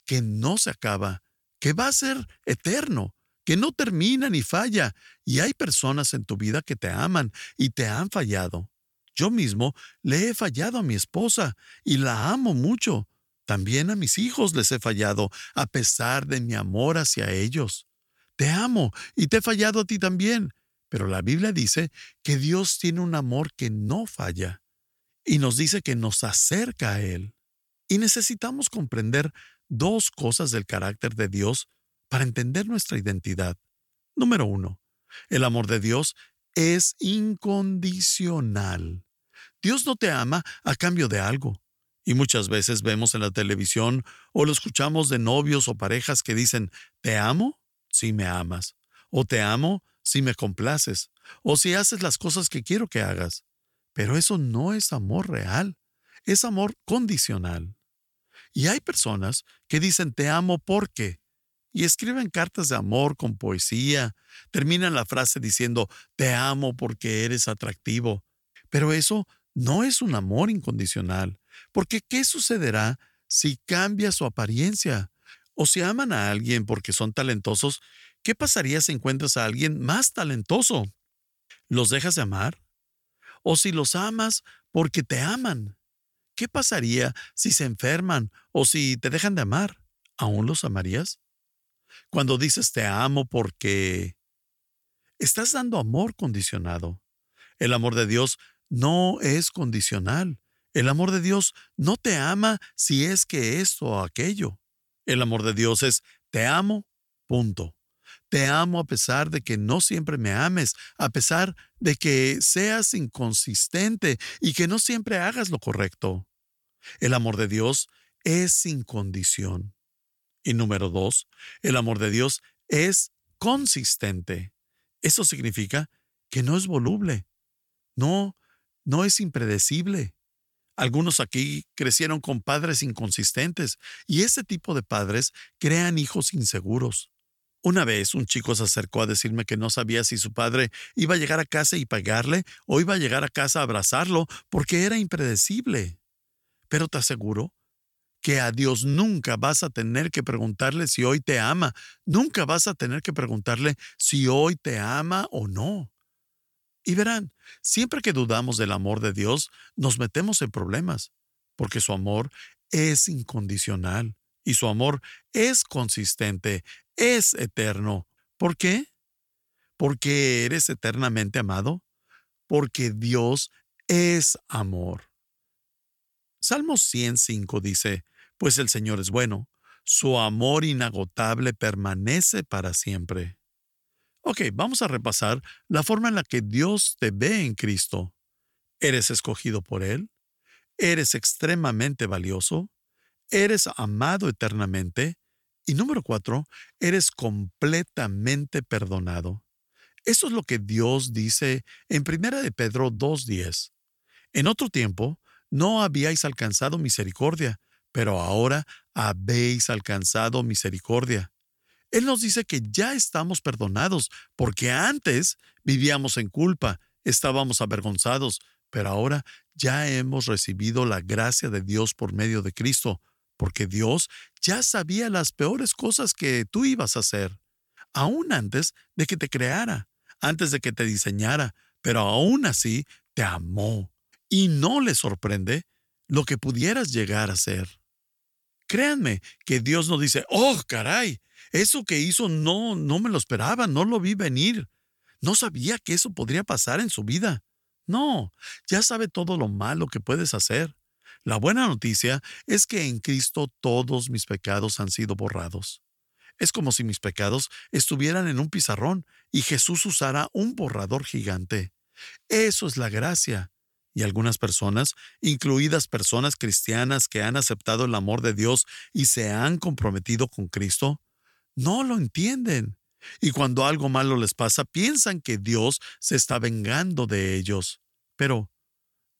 que no se acaba, que va a ser eterno, que no termina ni falla. Y hay personas en tu vida que te aman y te han fallado. Yo mismo le he fallado a mi esposa y la amo mucho. También a mis hijos les he fallado a pesar de mi amor hacia ellos. Te amo y te he fallado a ti también. Pero la Biblia dice que Dios tiene un amor que no falla y nos dice que nos acerca a Él. Y necesitamos comprender dos cosas del carácter de Dios para entender nuestra identidad. Número uno, el amor de Dios es incondicional. Dios no te ama a cambio de algo. Y muchas veces vemos en la televisión o lo escuchamos de novios o parejas que dicen, te amo. Si me amas, o te amo si me complaces, o si haces las cosas que quiero que hagas. Pero eso no es amor real, es amor condicional. Y hay personas que dicen te amo porque, y escriben cartas de amor con poesía, terminan la frase diciendo te amo porque eres atractivo. Pero eso no es un amor incondicional, porque ¿qué sucederá si cambia su apariencia? O si aman a alguien porque son talentosos, ¿qué pasaría si encuentras a alguien más talentoso? ¿Los dejas de amar? ¿O si los amas porque te aman? ¿Qué pasaría si se enferman o si te dejan de amar? ¿Aún los amarías? Cuando dices te amo porque... Estás dando amor condicionado. El amor de Dios no es condicional. El amor de Dios no te ama si es que esto o aquello. El amor de Dios es te amo, punto. Te amo a pesar de que no siempre me ames, a pesar de que seas inconsistente y que no siempre hagas lo correcto. El amor de Dios es sin condición. Y número dos, el amor de Dios es consistente. Eso significa que no es voluble, no, no es impredecible. Algunos aquí crecieron con padres inconsistentes y ese tipo de padres crean hijos inseguros. Una vez un chico se acercó a decirme que no sabía si su padre iba a llegar a casa y pagarle o iba a llegar a casa a abrazarlo porque era impredecible. Pero te aseguro que a Dios nunca vas a tener que preguntarle si hoy te ama, nunca vas a tener que preguntarle si hoy te ama o no. Y verán, siempre que dudamos del amor de Dios, nos metemos en problemas, porque su amor es incondicional y su amor es consistente, es eterno, ¿por qué? Porque eres eternamente amado, porque Dios es amor. Salmos 105 dice, pues el Señor es bueno, su amor inagotable permanece para siempre. Ok, vamos a repasar la forma en la que Dios te ve en Cristo. ¿Eres escogido por Él? ¿Eres extremadamente valioso? ¿Eres amado eternamente? Y número cuatro, ¿eres completamente perdonado? Eso es lo que Dios dice en 1 Pedro 2:10. En otro tiempo no habíais alcanzado misericordia, pero ahora habéis alcanzado misericordia. Él nos dice que ya estamos perdonados, porque antes vivíamos en culpa, estábamos avergonzados, pero ahora ya hemos recibido la gracia de Dios por medio de Cristo, porque Dios ya sabía las peores cosas que tú ibas a hacer, aún antes de que te creara, antes de que te diseñara, pero aún así te amó. Y no le sorprende lo que pudieras llegar a ser. Créanme que Dios nos dice, oh, caray. Eso que hizo no, no me lo esperaba, no lo vi venir. No sabía que eso podría pasar en su vida. No, ya sabe todo lo malo que puedes hacer. La buena noticia es que en Cristo todos mis pecados han sido borrados. Es como si mis pecados estuvieran en un pizarrón y Jesús usara un borrador gigante. Eso es la gracia. Y algunas personas, incluidas personas cristianas que han aceptado el amor de Dios y se han comprometido con Cristo, no lo entienden. Y cuando algo malo les pasa, piensan que Dios se está vengando de ellos. Pero,